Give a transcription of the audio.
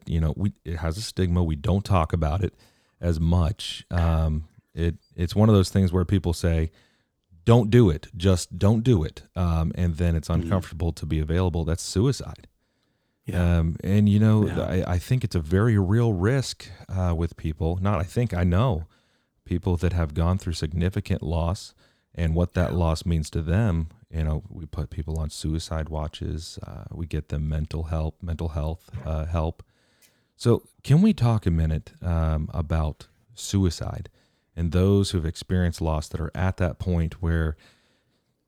you know we it has a stigma. We don't talk about it as much. Um, it it's one of those things where people say. Don't do it. Just don't do it. Um, and then it's uncomfortable mm-hmm. to be available. That's suicide. Yeah. Um, and, you know, yeah. I, I think it's a very real risk uh, with people. Not, I think I know people that have gone through significant loss and what that yeah. loss means to them. You know, we put people on suicide watches, uh, we get them mental help, mental health yeah. uh, help. So, can we talk a minute um, about suicide? And those who have experienced loss that are at that point where